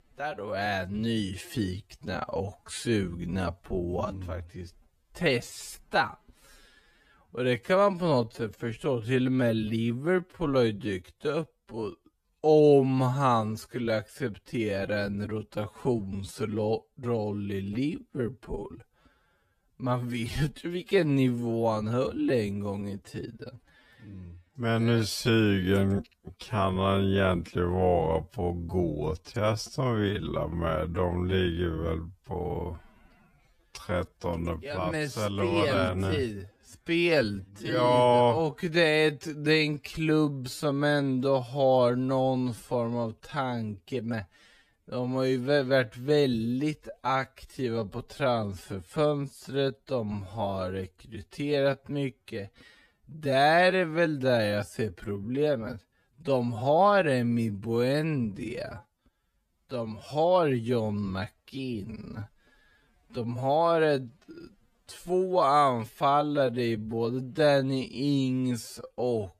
och är nyfikna och sugna på att mm. faktiskt testa. Och det kan man på något sätt förstå. Till och med Liverpool har ju dykt upp och om han skulle acceptera en rotationsroll i Liverpool. Man vet ju vilken nivå han höll en gång i tiden. Mm. Men hur sugen kan han egentligen vara på att gå till Aston Villa med? De ligger väl på det ja, men speltid, Och det är en klubb som ändå har någon form av tanke. Med. De har ju varit väldigt aktiva på transferfönstret, de har rekryterat mycket. Där är väl där jag ser problemet. De har en i de har John McGinn. De har ett, två anfallare i både Danny Ings